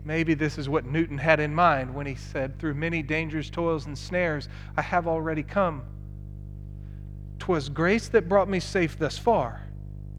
maybe this is what Newton had in mind when he said, through many dangers, toils, and snares, I have already come. Twas grace that brought me safe thus far,